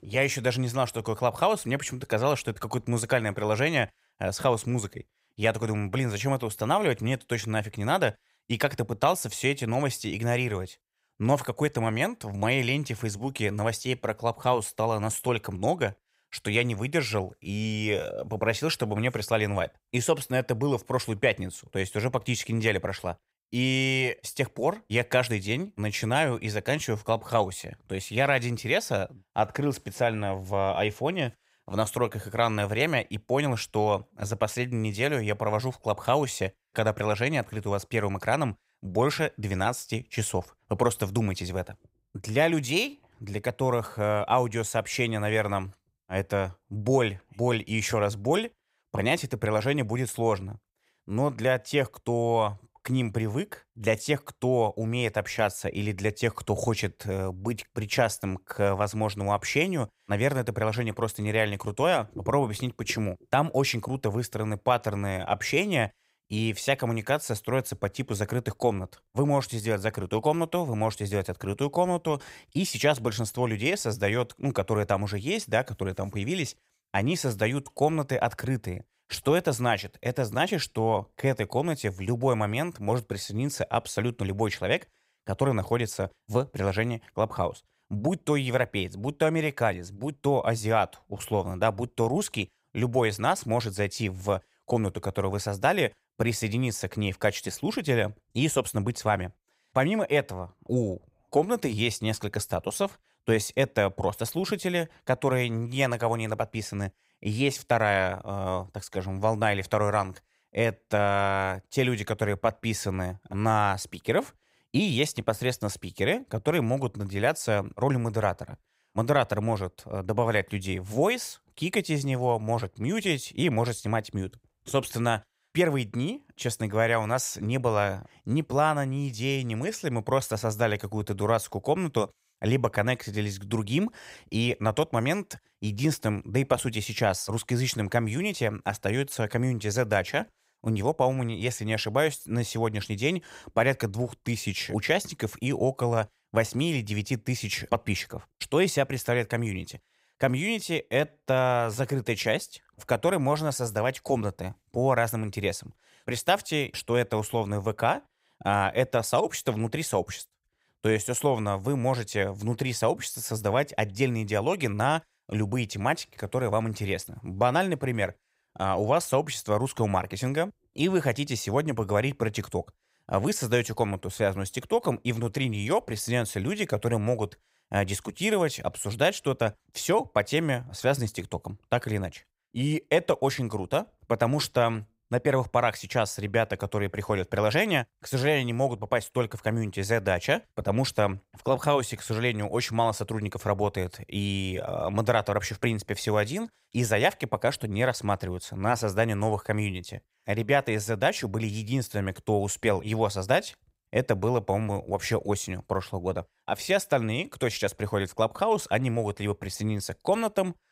Я еще даже не знал, что такое Clubhouse. Мне почему-то казалось, что это какое-то музыкальное приложение с хаос-музыкой. Я такой думаю, блин, зачем это устанавливать? Мне это точно нафиг не надо. И как-то пытался все эти новости игнорировать. Но в какой-то момент в моей ленте в Фейсбуке новостей про Clubhouse стало настолько много, что я не выдержал и попросил, чтобы мне прислали инвайт. И, собственно, это было в прошлую пятницу. То есть уже практически неделя прошла. И с тех пор я каждый день начинаю и заканчиваю в Клабхаусе. То есть я ради интереса открыл специально в айфоне, в настройках экранное время, и понял, что за последнюю неделю я провожу в Клабхаусе, когда приложение открыто у вас первым экраном, больше 12 часов. Вы просто вдумайтесь в это. Для людей, для которых аудиосообщение, наверное, это боль, боль и еще раз боль, понять это приложение будет сложно. Но для тех, кто к ним привык, для тех, кто умеет общаться или для тех, кто хочет быть причастным к возможному общению, наверное, это приложение просто нереально крутое. Попробую объяснить, почему. Там очень круто выстроены паттерны общения, и вся коммуникация строится по типу закрытых комнат. Вы можете сделать закрытую комнату, вы можете сделать открытую комнату, и сейчас большинство людей создает, ну, которые там уже есть, да, которые там появились, они создают комнаты открытые. Что это значит? Это значит, что к этой комнате в любой момент может присоединиться абсолютно любой человек, который находится в приложении Clubhouse. Будь то европеец, будь то американец, будь то азиат, условно, да, будь то русский, любой из нас может зайти в комнату, которую вы создали, присоединиться к ней в качестве слушателя и, собственно, быть с вами. Помимо этого, у комнаты есть несколько статусов. То есть это просто слушатели, которые ни на кого не подписаны. Есть вторая, так скажем, волна или второй ранг. Это те люди, которые подписаны на спикеров. И есть непосредственно спикеры, которые могут наделяться ролью модератора. Модератор может добавлять людей в voice, кикать из него, может мьютить и может снимать мют. Собственно, первые дни, честно говоря, у нас не было ни плана, ни идеи, ни мысли. Мы просто создали какую-то дурацкую комнату, либо коннектились к другим, и на тот момент единственным, да и по сути сейчас русскоязычным комьюнити остается комьюнити задача. У него, по-моему, если не ошибаюсь, на сегодняшний день порядка двух тысяч участников и около восьми или девяти тысяч подписчиков. Что из себя представляет комьюнити? Комьюнити — это закрытая часть, в которой можно создавать комнаты по разным интересам. Представьте, что это условный ВК, а это сообщество внутри сообщества. То есть, условно, вы можете внутри сообщества создавать отдельные диалоги на любые тематики, которые вам интересны. Банальный пример. У вас сообщество русского маркетинга, и вы хотите сегодня поговорить про ТикТок. Вы создаете комнату, связанную с ТикТоком, и внутри нее присоединяются люди, которые могут дискутировать, обсуждать что-то. Все по теме, связанной с ТикТоком, так или иначе. И это очень круто, потому что на первых порах сейчас ребята, которые приходят в приложение, к сожалению, не могут попасть только в комьюнити Задача, потому что в Клабхаусе, к сожалению, очень мало сотрудников работает и модератор вообще в принципе всего один и заявки пока что не рассматриваются на создание новых комьюнити. Ребята из Задачи были единственными, кто успел его создать, это было, по-моему, вообще осенью прошлого года. А все остальные, кто сейчас приходит в Клабхаус, они могут либо присоединиться к комнатам,